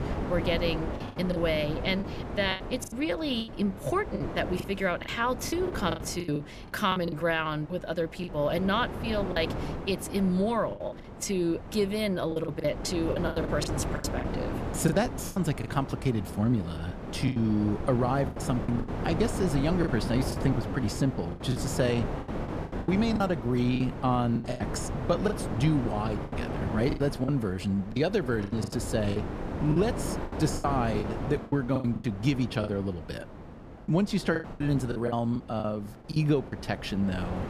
were getting in the way and that it's really important that we figure out how to come to common ground with other people and not feel like it's immoral to give in a little bit to another other person's perspective. So that sounds like a complicated formula to arrive at something that I guess as a younger person I used to think was pretty simple, which is to say we may not agree on x, but let's do y together, right? So that's one version. The other version is to say let's decide that we're going to give each other a little bit. Once you start to put it into the realm of ego protection though,